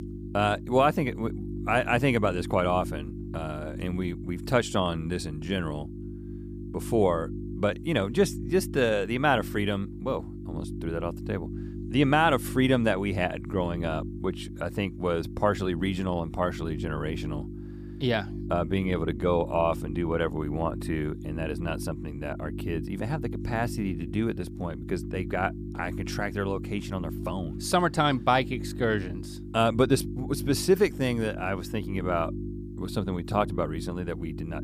Uh, well, I think it, I, I think about this quite often, uh, and we have touched on this in general before. But you know, just just the, the amount of freedom. Whoa! Almost threw that off the table. The amount of freedom that we had growing up, which I think was partially regional and partially generational yeah uh, being able to go off and do whatever we want to and that is not something that our kids even have the capacity to do at this point because they've got i can track their location on their phone summertime bike excursions uh, but this w- specific thing that i was thinking about was something we talked about recently that we did